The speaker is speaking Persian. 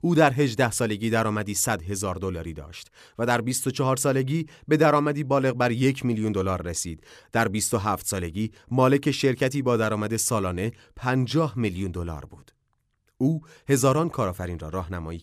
او در 18 سالگی درآمدی 100 هزار دلاری داشت و در 24 سالگی به درآمدی بالغ بر یک میلیون دلار رسید در 27 سالگی مالک شرکتی با درآمد سالانه 50 میلیون دلار بود او هزاران کارآفرین را راهنمایی